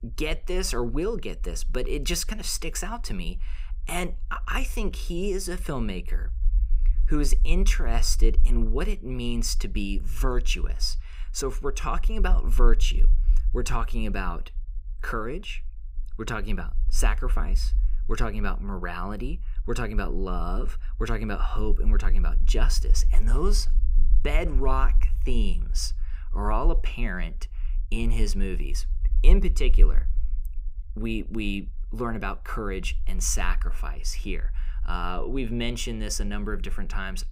Get this or will get this, but it just kind of sticks out to me. And I think he is a filmmaker who is interested in what it means to be virtuous. So if we're talking about virtue, we're talking about courage, we're talking about sacrifice, we're talking about morality, we're talking about love, we're talking about hope, and we're talking about justice. And those bedrock themes are all apparent in his movies. In particular, we, we learn about courage and sacrifice here. Uh, we've mentioned this a number of different times.